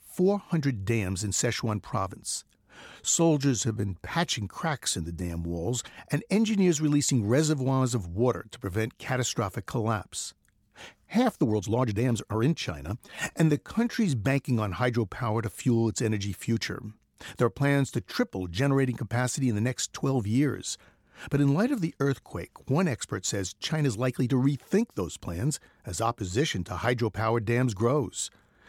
400 dams in Sichuan province. Soldiers have been patching cracks in the dam walls and engineers releasing reservoirs of water to prevent catastrophic collapse. Half the world's large dams are in China, and the country's banking on hydropower to fuel its energy future. There are plans to triple generating capacity in the next twelve years. But in light of the earthquake, one expert says China's likely to rethink those plans as opposition to hydropower dams grows.